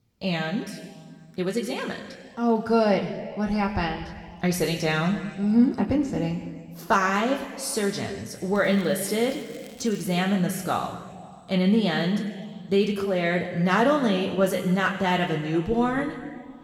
and it was examined. Oh, good. What happened? Are you sitting down? Mm-hmm. I've been sitting. Five surgeons were enlisted to examine the skull. And in the end, they declared not only was it not that of a newborn,